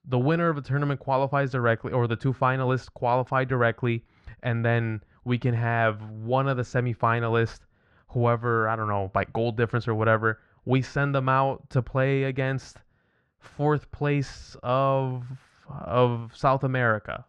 The winner of a tournament qualifies directly, or the two finalists qualify directly, and then we can have one of the semifinalists, whoever, I don't know, by goal difference or whatever, we send them out to play against fourth place of of South America.